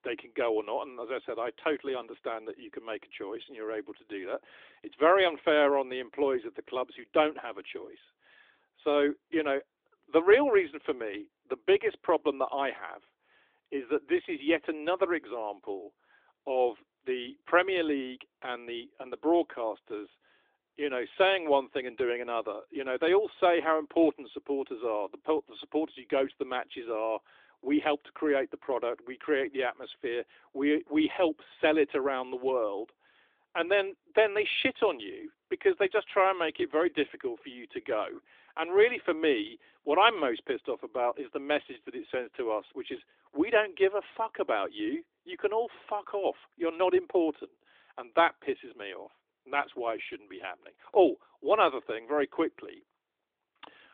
they can go or not. And as I said, I totally understand that you can make a choice and you're able to do that. It's very unfair on the employees of the clubs who don't have a choice. So you know, the real reason for me, the biggest problem that I have, is that this is yet another example of the premier league and the and the broadcasters you know saying one thing and doing another you know they all say how important supporters are the, the supporters you go to the matches are we help to create the product we create the atmosphere we we help sell it around the world and then, then they shit on you because they just try and make it very difficult for you to go and really for me what i'm most pissed off about is the message that it sends to us which is we don't give a fuck about you you can all fuck off you're not important and that pisses me off and that's why it shouldn't be happening oh one other thing very quickly